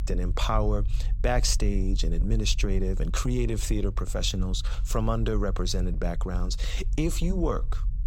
and empower backstage and administrative and creative theater professionals from underrepresented backgrounds. If you work,